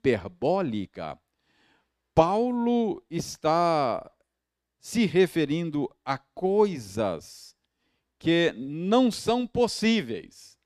Paulo está se referindo a coisas que não são possíveis.